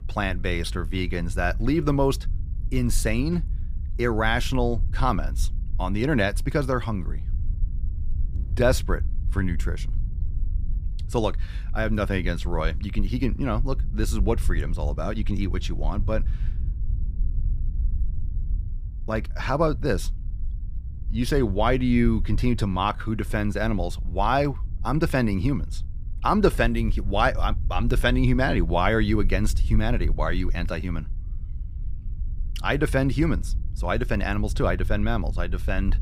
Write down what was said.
plant based or vegans that leave the most insane, irrational comments on the internet. It's because they're hungry, desperate for nutrition. So, look, I have nothing against Roy. You can, he can, you know, look, this is what freedom's all about. You can eat what you want, but like, how about this? You say, why do you continue to mock who defends animals? Why? I'm defending humans. I'm defending... Hu- why I'm, I'm defending humanity. Why are you against humanity? Why are you anti-human? I defend humans. So I defend animals too. I defend mammals. I defend